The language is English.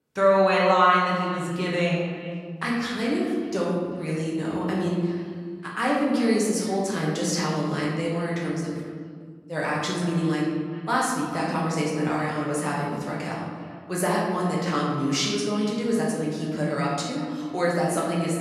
throwaway line that he was giving? I kind of don't really know. I mean, I've been curious this whole time, just how aligned they were in terms of their actions. Meaning, like last week, that conversation that Ariana was having with Raquel—was that one that Tom knew she was going to do? Is that something he put her up to, or is that something? Is,